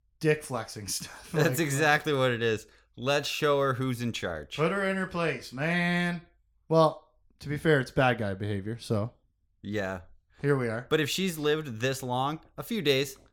dick flexing stuff. That's like exactly that. what it is. Let's show her who's in charge. Put her in her place, man. Well, to be fair, it's bad guy behavior. So, yeah. Here we are. But if she's lived this long, a few days.